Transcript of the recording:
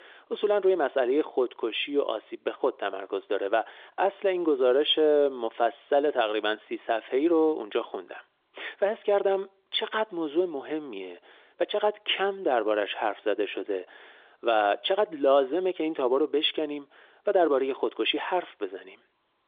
اصولا روی مسئله خودکشی و آسیب به خود تمرکز داره و اصل این گزارش مفصل تقریبا سی ای رو اونجا خوندم و حس کردم چقدر موضوع مهمیه و چقدر کم دربارش حرف زده شده و چقدر لازمه که این تابا رو بشکنیم و درباره خودکشی حرف بزنیم